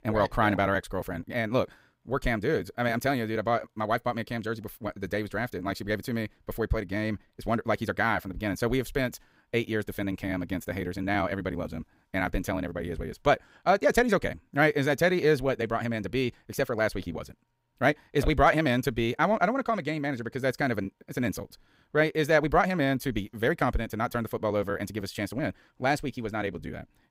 we're all crying yeah. about our ex girlfriend. And look, we're Cam dudes. I mean, I'm telling you, dude, I bought my wife bought me a Cam jersey before when, the day he was drafted. And like she gave it to me before he played a game. It's wonder like he's our guy from the beginning. So we have spent Eight years defending Cam against the haters, and now everybody loves him and I've been telling everybody he is what he is, but uh yeah, Teddy's okay right is that Teddy is what they brought him in to be, except for last week he wasn't right is Got we it. brought him in to be i won't i don't want to call him a game manager because that's kind of an it's an insult, right is that we brought him in to be very competent to not turn the football over and to give us a chance to win. Last week he was not able to do that.